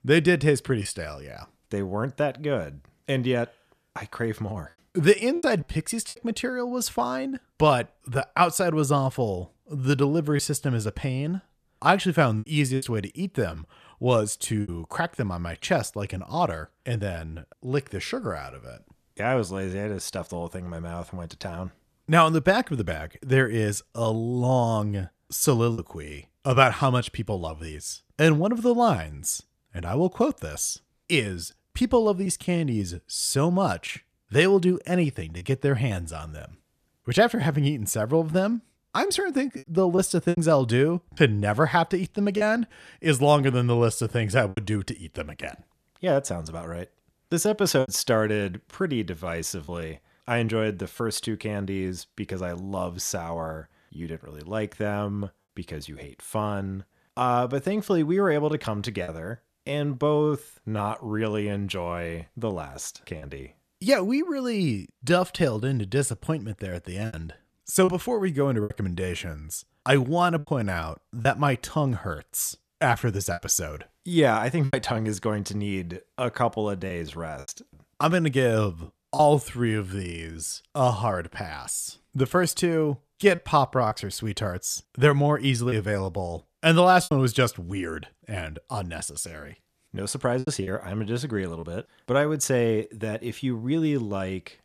They did taste pretty stale, yeah. They weren't that good. And yet, I crave more. The inside pixie stick material was fine, but the outside was awful. The delivery system is a pain. I actually found the easiest way to eat them. Was to crack them on my chest like an otter and then lick the sugar out of it. Yeah, I was lazy. I just stuffed the whole thing in my mouth and went to town. Now, in the back of the bag, there is a long soliloquy about how much people love these. And one of the lines, and I will quote this, is People love these candies so much, they will do anything to get their hands on them. Which, after having eaten several of them, I'm starting to think the list of things I'll do to never have to eat them again is longer than the list of things I would do to eat them again. Yeah, that sounds about right. This episode started pretty divisively. I enjoyed the first two candies because I love sour. You didn't really like them because you hate fun. Uh, but thankfully, we were able to come together and both not really enjoy the last candy. Yeah, we really dovetailed into disappointment there at the end. So, before we go into recommendations, I want to point out that my tongue hurts after this episode. Yeah, I think my tongue is going to need a couple of days' rest. I'm going to give all three of these a hard pass. The first two get pop rocks or sweethearts, they're more easily available. And the last one was just weird and unnecessary. No surprises here. I'm going to disagree a little bit. But I would say that if you really like